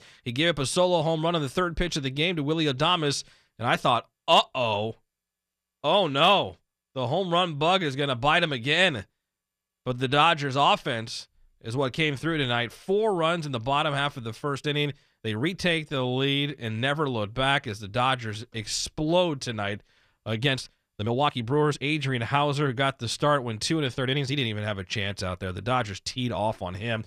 he gave up a solo home run on the third pitch of the game to willie adamas and i thought uh-oh oh no the home run bug is going to bite him again but the dodgers offense is what came through tonight four runs in the bottom half of the first inning they retake the lead and never look back as the dodgers explode tonight against the Milwaukee Brewers, Adrian Hauser, got the start when two and a third innings. He didn't even have a chance out there. The Dodgers teed off on him.